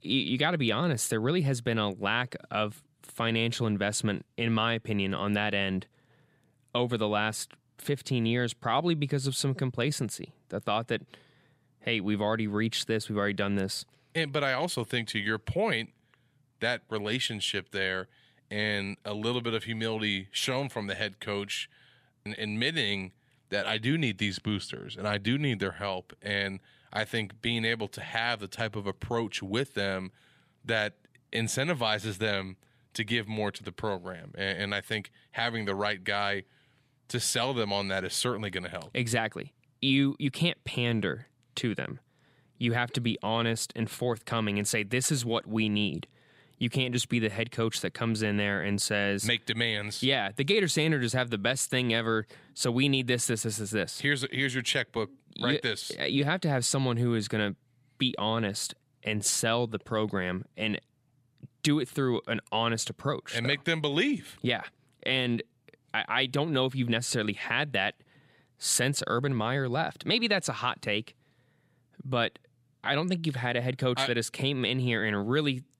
you, you got to be honest, there really has been a lack of financial investment, in my opinion, on that end over the last 15 years, probably because of some complacency. The thought that, hey, we've already reached this, we've already done this. But I also think to your point, that relationship there and a little bit of humility shown from the head coach admitting that I do need these boosters and I do need their help. And I think being able to have the type of approach with them that incentivizes them to give more to the program. And I think having the right guy to sell them on that is certainly going to help. Exactly. You, you can't pander to them. You have to be honest and forthcoming, and say this is what we need. You can't just be the head coach that comes in there and says make demands. Yeah, the Gator Sanders have the best thing ever, so we need this, this, this, is this. Here's here's your checkbook. Write you, this. You have to have someone who is going to be honest and sell the program and do it through an honest approach and though. make them believe. Yeah, and I, I don't know if you've necessarily had that since Urban Meyer left. Maybe that's a hot take, but. I don't think you've had a head coach that I, has came in here and really